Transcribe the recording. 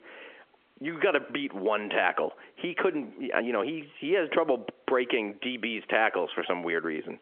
you've got to beat one tackle he couldn't you know he, he has trouble breaking db's tackles for some weird reason